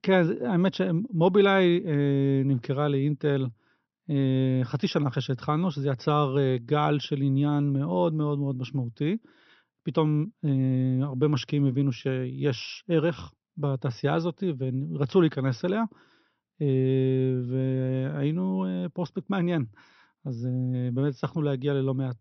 כן, האמת שמובילאי נמכרה לאינטל חצי שנה אחרי שהתחלנו, שזה יצר גל של עניין מאוד מאוד מאוד משמעותי. פתאום הרבה משקיעים הבינו שיש ערך. בתעשייה הזאת, ורצו להיכנס אליה, והיינו פרוספקט מעניין. אז באמת הצלחנו להגיע ללא